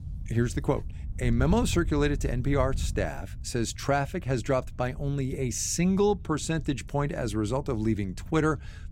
Here's the quote: A memo circulated to NPR staff says traffic has dropped by only a single percentage point as a result of leaving Twitter.